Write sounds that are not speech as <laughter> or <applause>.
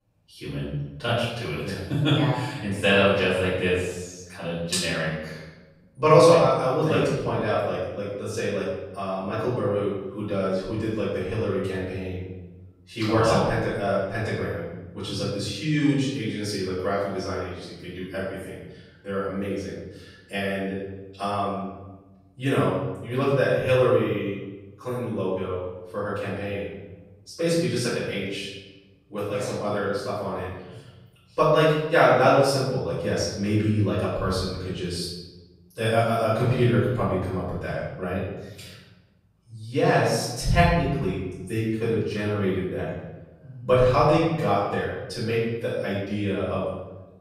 human touch to it. Yeah. yeah <laughs> Instead exactly. of just like this kind of generic. But you know, also like I-, I would thing. like to point out, like, like, let's say like uh Michael Barut, who does who did like the Hillary campaign he works oh, wow. at Penta, uh, pentagram which mm-hmm. is like this huge agency like graphic design agency they do everything they're amazing and um, you know you look at that hillary clinton logo for her campaign it's basically just like an h with like yeah. some other stuff on it but like yeah that looks simple like yes maybe like a person could just a, a, a computer could probably come up with that right Yes, technically they could have generated that. Mm-hmm. But how they got there to make the idea of